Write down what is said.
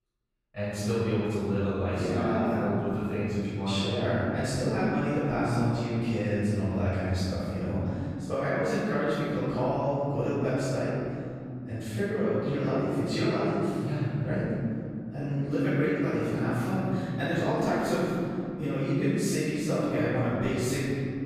And still be able to live a lifestyle yeah. filled with the things that you want to sure. do. And still have money to pass on to your kids mm-hmm. and all that kind of stuff, you know? So I always encourage people to call, go to the website, and figure out your life. It's your life. Yeah. Right? And live a great life and have fun. And there's all types of you know, you can say to yourself, okay, I want a basic